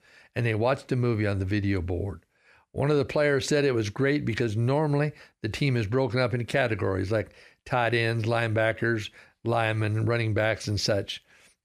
and they watched a movie on the video board. One of the players said it was great because normally the team is broken up into categories like tight ends, linebackers, linemen, running backs, and such.